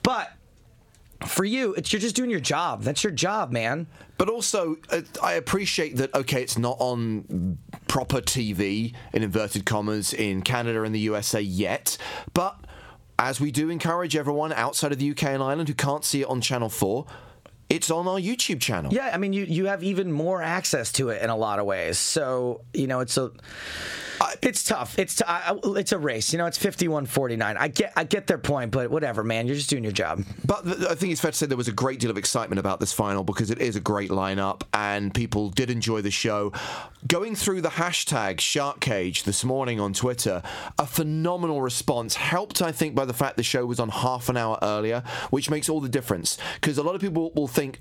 but for you it's you're just doing your job that's your job man but also i appreciate that okay it's not on proper tv in inverted commas in canada and the usa yet but as we do encourage everyone outside of the uk and ireland who can't see it on channel 4 it's on our youtube channel yeah i mean you you have even more access to it in a lot of ways so you know it's a I, it's tough. It's t- I, it's a race. You know, it's fifty one forty nine. I get I get their point, but whatever, man. You're just doing your job. But th- I think it's fair to say there was a great deal of excitement about this final because it is a great lineup, and people did enjoy the show. Going through the hashtag Shark Cage this morning on Twitter, a phenomenal response helped. I think by the fact the show was on half an hour earlier, which makes all the difference. Because a lot of people will think